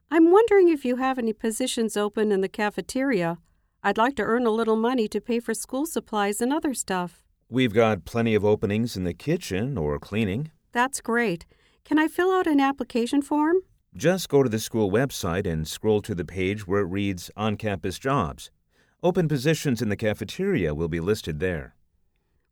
I'm wondering if you have any positions open in the cafeteria. I'd like to earn a little money to pay for school supplies and other stuff. We've got plenty of openings in the kitchen or cleaning. That's great. Can I fill out an application form? Just go to the school website and scroll to the page where it reads On Campus Jobs. Open positions in the cafeteria will be listed there.